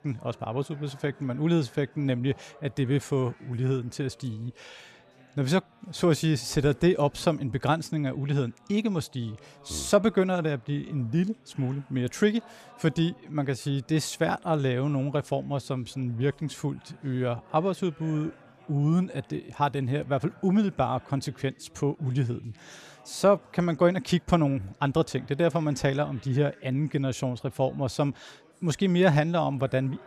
også på arbejdsudbudseffekten, men ulighedseffekten nemlig, at det vil få uligheden til at stige. Når vi så, så at sige, sætter det op som en begrænsning af uligheden ikke må stige, så begynder det at blive en lille smule mere tricky, fordi man kan sige, at det er svært at lave nogle reformer, som sådan virkningsfuldt øger arbejdsudbud, uden at det har den her i hvert fald umiddelbare konsekvens på uligheden. Så kan man gå ind og kigge på nogle andre ting. Det er derfor, man taler om de her anden generationsreformer, som måske mere handler om, hvordan vi